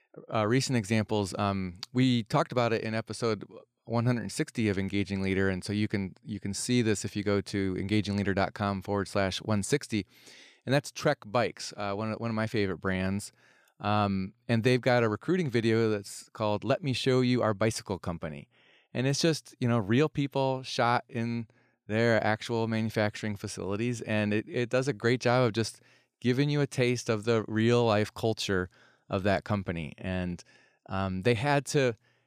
uh, recent examples, um, we talked about it in episode 160 of Engaging Leader, and so you can you can see this if you go to engagingleader.com forward slash 160, and that's Trek Bikes, uh, one of, one of my favorite brands. Um, and they've got a recruiting video that's called "Let me Show you Our Bicycle Company." And it's just you know real people shot in their actual manufacturing facilities, and it, it does a great job of just giving you a taste of the real life culture of that company. And um, they had to